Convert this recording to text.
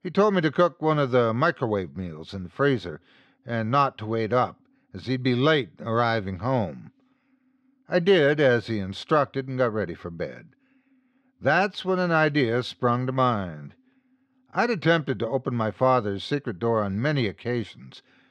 He told me to cook one of the microwave meals in the freezer and not to wait up, as he'd be late arriving home. I did as he instructed and got ready for bed. That's when an idea sprung to mind. I'd attempted to open my father's secret door on many occasions,